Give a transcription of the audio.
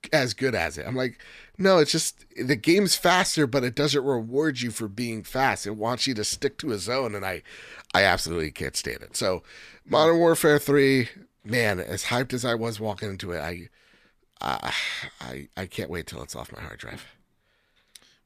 as good as it. I'm like. No, it's just the game's faster, but it doesn't reward you for being fast. It wants you to stick to a zone and I I absolutely can't stand it. So Modern Warfare three, man, as hyped as I was walking into it, I I I I can't wait till it's off my hard drive.